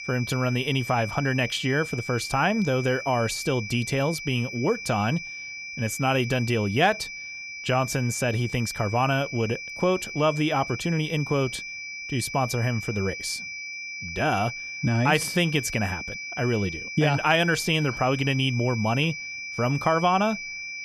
for him to run the Indy 500 next year for the first time. Though there are still details being worked on. And it's not a done deal yet. Johnson said he thinks Carvana would quote love the opportunity, in quote, to sponsor him for the race. Duh. Nice. I think it's gonna happen. I really do. Yeah. And I understand they're probably gonna need more money from Carvana,